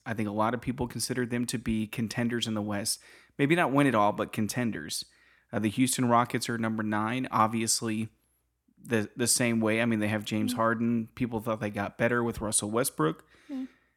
i think a lot of people consider them to be contenders in the west maybe not win at all but contenders uh, the houston rockets are number 9 obviously the, the same way i mean they have james mm-hmm. harden people thought they got better with russell westbrook mm-hmm.